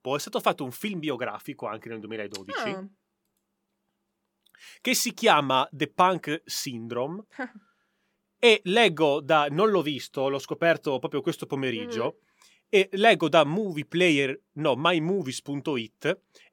è stato fatto un film biografico Anche nel 2012 ah. Che si chiama The Punk Syndrome E leggo da Non l'ho visto l'ho scoperto proprio questo pomeriggio mm. E leggo da movie player, no mymovies.it